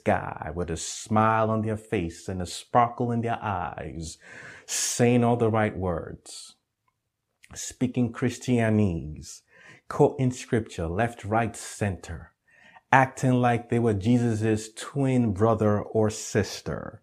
with a smile on their face and a sparkle in their eyes, saying all the right words, speaking Christianese, quote in scripture, left, right, center, acting like they were Jesus' twin brother or sister